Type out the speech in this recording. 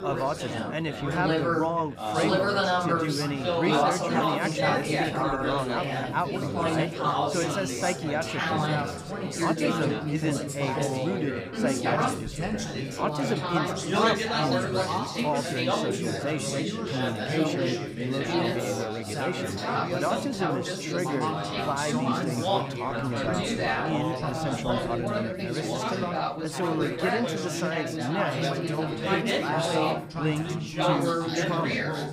of autism. And if you have the wrong framework to do any research or any action with, you're going to come to the wrong out- outcomes, right? So it says psychiatric disorders. Autism isn't a rooted psychiatric disorder. Autism ends up in the brain, altering socialization, communication, emotional behavioral regulation. But autism is triggered. By these things we're talking about within the central and autonomic nervous system. And so when we get into the science next, it's all linked to the trauma.